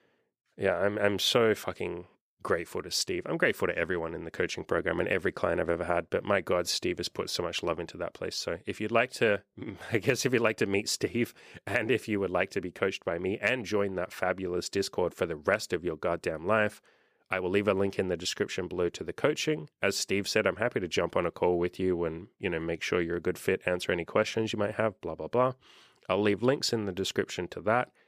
yeah i'm I'm so fucking. Grateful to Steve. I'm grateful to everyone in the coaching program and every client I've ever had. But my God, Steve has put so much love into that place. So if you'd like to, I guess, if you'd like to meet Steve and if you would like to be coached by me and join that fabulous Discord for the rest of your goddamn life, I will leave a link in the description below to the coaching. As Steve said, I'm happy to jump on a call with you and, you know, make sure you're a good fit, answer any questions you might have, blah, blah, blah. I'll leave links in the description to that